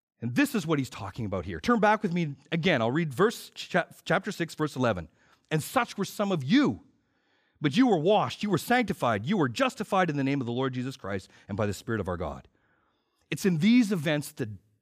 And this is what he's talking about here. Turn back with me again. I'll read verse ch- chapter 6 verse 11. And such were some of you, but you were washed, you were sanctified, you were justified in the name of the Lord Jesus Christ and by the spirit of our God. It's in these events that